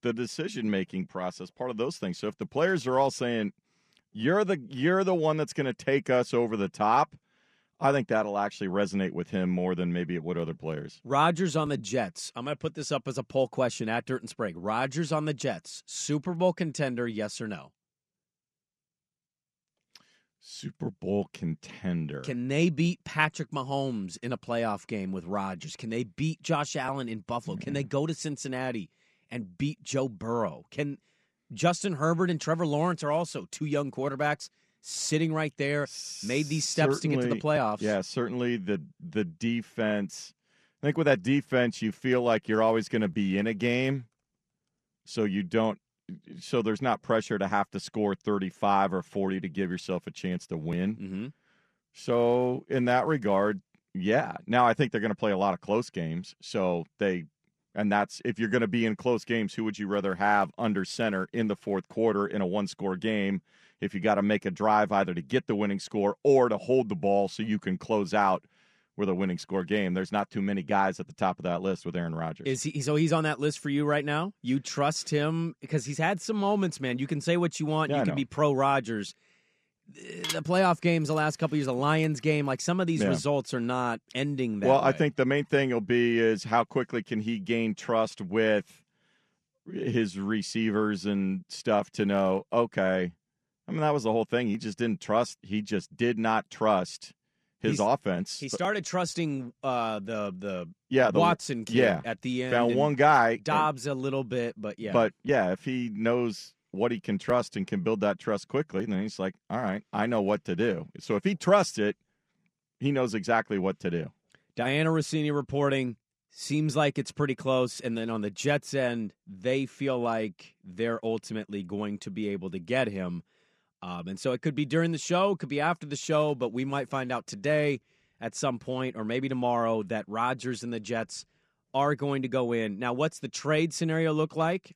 the decision making process, part of those things. So if the players are all saying, "You're the you're the one that's going to take us over the top," I think that'll actually resonate with him more than maybe it would other players. Rodgers on the Jets. I'm gonna put this up as a poll question at Dirt and Sprague. Rogers on the Jets, Super Bowl contender, yes or no? Super Bowl contender. Can they beat Patrick Mahomes in a playoff game with Rodgers? Can they beat Josh Allen in Buffalo? Can they go to Cincinnati and beat Joe Burrow? Can Justin Herbert and Trevor Lawrence are also two young quarterbacks? sitting right there made these steps certainly, to get to the playoffs yeah certainly the the defense i think with that defense you feel like you're always going to be in a game so you don't so there's not pressure to have to score 35 or 40 to give yourself a chance to win mm-hmm. so in that regard yeah now i think they're going to play a lot of close games so they and that's if you're going to be in close games who would you rather have under center in the fourth quarter in a one score game if you got to make a drive either to get the winning score or to hold the ball so you can close out with a winning score game there's not too many guys at the top of that list with Aaron Rodgers. Is he so he's on that list for you right now? You trust him because he's had some moments, man. You can say what you want. Yeah, you I can know. be pro Rodgers. The playoff games the last couple of years the Lions game like some of these yeah. results are not ending that. Well, way. I think the main thing will be is how quickly can he gain trust with his receivers and stuff to know, okay, I mean that was the whole thing. He just didn't trust. He just did not trust his he's, offense. He but, started trusting uh, the the, yeah, the Watson. kid yeah. at the end found one guy. Dobbs and, a little bit, but yeah. But yeah, if he knows what he can trust and can build that trust quickly, then he's like, all right, I know what to do. So if he trusts it, he knows exactly what to do. Diana Rossini reporting. Seems like it's pretty close. And then on the Jets end, they feel like they're ultimately going to be able to get him. Um and so it could be during the show, could be after the show, but we might find out today at some point or maybe tomorrow that Rodgers and the Jets are going to go in. Now what's the trade scenario look like?